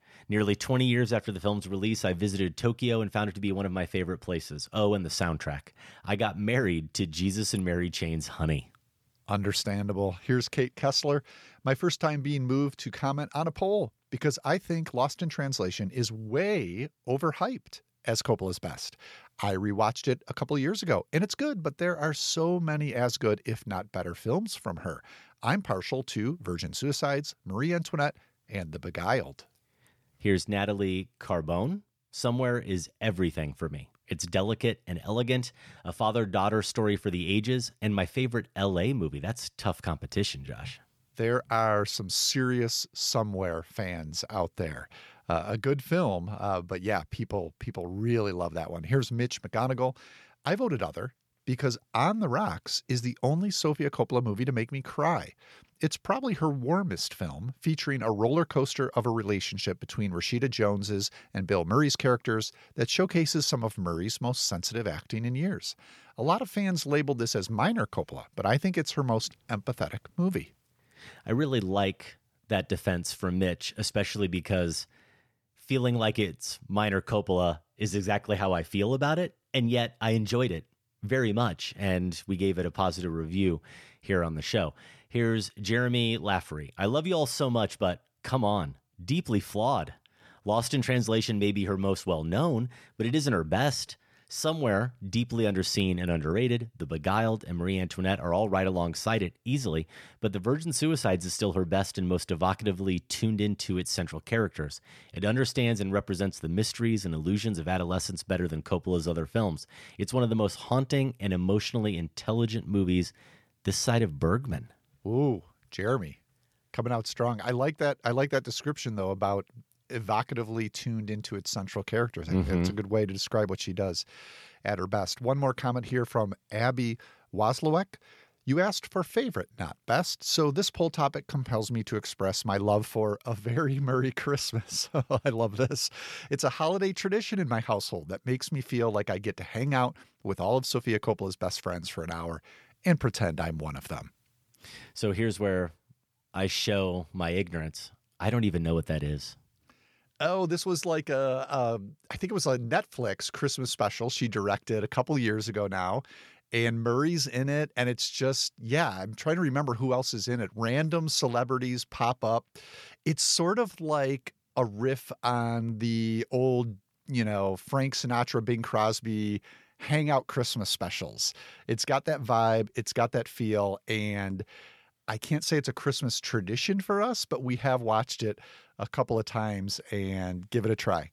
Nearly 20 years after the film's release, I visited Tokyo and found it to be one of my favorite places. Oh, and the soundtrack! I got married to Jesus and Mary Chain's "Honey." Understandable. Here's Kate Kessler. My first time being moved to comment on a poll because I think Lost in Translation is way overhyped as Coppola's best. I rewatched it a couple of years ago, and it's good, but there are so many as good, if not better, films from her. I'm partial to Virgin Suicides, Marie Antoinette, and The Beguiled. Here's Natalie Carbone. Somewhere is everything for me. It's delicate and elegant, a father-daughter story for the ages, and my favorite LA movie. That's tough competition, Josh. There are some serious Somewhere fans out there. Uh, a good film, uh, but yeah, people people really love that one. Here's Mitch McGonigal. I voted other. Because *On the Rocks* is the only Sofia Coppola movie to make me cry, it's probably her warmest film, featuring a roller coaster of a relationship between Rashida Jones's and Bill Murray's characters that showcases some of Murray's most sensitive acting in years. A lot of fans labeled this as minor Coppola, but I think it's her most empathetic movie. I really like that defense from Mitch, especially because feeling like it's minor Coppola is exactly how I feel about it, and yet I enjoyed it. Very much, and we gave it a positive review here on the show. Here's Jeremy Laffery. I love you all so much, but come on, deeply flawed. Lost in Translation may be her most well known, but it isn't her best somewhere deeply underseen and underrated the beguiled and marie antoinette are all right alongside it easily but the virgin suicides is still her best and most evocatively tuned into its central characters it understands and represents the mysteries and illusions of adolescence better than coppola's other films it's one of the most haunting and emotionally intelligent movies this side of bergman. ooh jeremy coming out strong i like that i like that description though about. Evocatively tuned into its central characters. Mm-hmm. That's a good way to describe what she does at her best. One more comment here from Abby Waslewec. You asked for favorite, not best, so this poll topic compels me to express my love for a very merry Christmas. I love this. It's a holiday tradition in my household that makes me feel like I get to hang out with all of Sofia Coppola's best friends for an hour and pretend I'm one of them. So here's where I show my ignorance. I don't even know what that is. Oh, this was like a, a, I think it was a Netflix Christmas special she directed a couple of years ago now. And Murray's in it. And it's just, yeah, I'm trying to remember who else is in it. Random celebrities pop up. It's sort of like a riff on the old, you know, Frank Sinatra, Bing Crosby hangout Christmas specials. It's got that vibe, it's got that feel. And,. I can't say it's a Christmas tradition for us, but we have watched it a couple of times and give it a try.